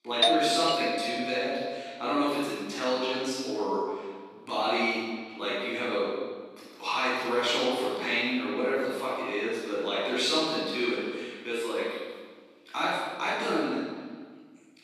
like there's something to that i don't know if it's intelligence or body like you have a high threshold for pain or whatever the fuck it is but like there's something to it cuz like i've i've done